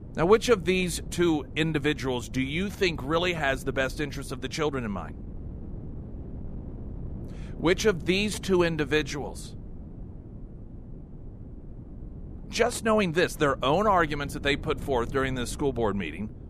Now, which of these two individuals do you think really has the best interests of the children in mind? Which of these two individuals, just knowing this, their own arguments that they put forth during this school board meeting,